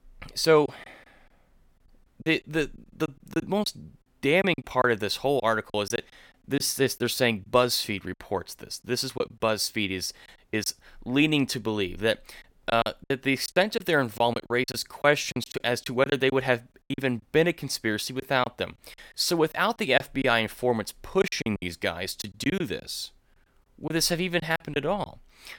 so the, the the the most damning part of this whole article is that this this they're saying BuzzFeed reports this. This is what BuzzFeed is is leaning to believe that uh, that the extent of their involvement raises questions to as to whether they would have even been a conspiracy without them. So without the FBI informants pushing these guys to do this, would this have even happened at all?